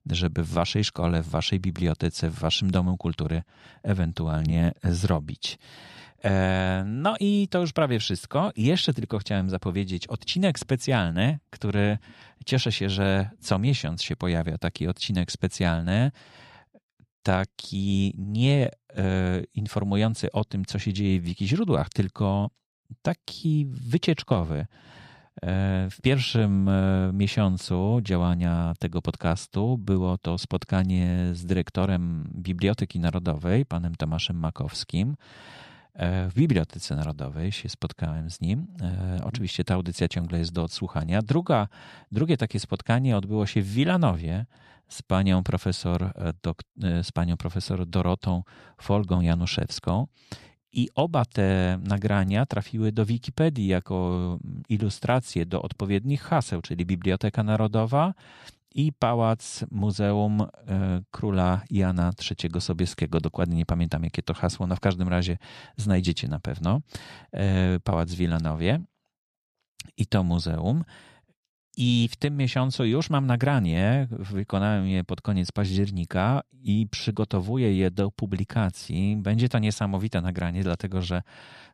żeby w waszej szkole, w waszej bibliotece, w waszym domu kultury ewentualnie zrobić. No i to już prawie wszystko. Jeszcze tylko chciałem zapowiedzieć odcinek specjalny, który cieszę się, że co miesiąc się pojawia taki odcinek specjalny, taki nie informujący o tym, co się dzieje w wiki źródłach, tylko... Taki wycieczkowy. W pierwszym miesiącu działania tego podcastu było to spotkanie z dyrektorem Biblioteki Narodowej, panem Tomaszem Makowskim. W Bibliotece Narodowej się spotkałem z nim. Oczywiście ta audycja ciągle jest do odsłuchania. Druga, drugie takie spotkanie odbyło się w Wilanowie z panią profesor, dokt, z panią profesor Dorotą Folgą Januszewską. I oba te nagrania trafiły do Wikipedii jako ilustracje do odpowiednich haseł, czyli Biblioteka Narodowa i Pałac Muzeum Króla Jana III Sobieskiego. Dokładnie nie pamiętam jakie to hasło, no w każdym razie znajdziecie na pewno. Pałac w Wilanowie i to muzeum. I w tym miesiącu już mam nagranie, wykonałem je pod koniec października i przygotowuję je do publikacji. Będzie to niesamowite nagranie, dlatego że